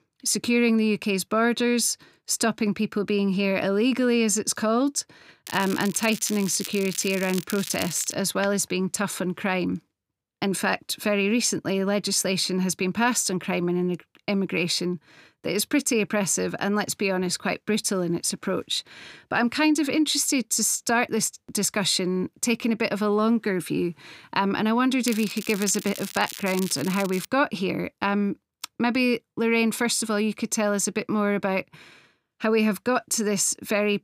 securing the UK's borders, stopping people being here illegally, as it's called, um, and tightening security around protest, as well as being tough on crime. In fact, very recently, legislation has been passed on crime and immigration that is pretty oppressive and, let's be honest, quite brutal in its approach. But I'm kind of interested to start this discussion taking a bit of a longer view. Um, and I wondered if you could give us a bit of background on how we've got here. Um, maybe, Lorraine, first of all, you could tell us a bit more about how we have got to this very